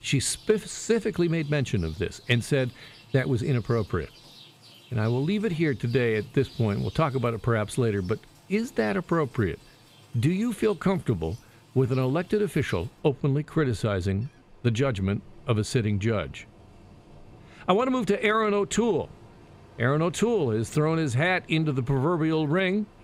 She specifically made mention of this and said that was inappropriate. And I will leave it here today at this point. We'll talk about it perhaps later, but is that appropriate? Do you feel comfortable with an elected official openly criticizing the judgment of a sitting judge? I want to move to Aaron O'Toole. Aaron O'Toole has thrown his hat into the proverbial ring.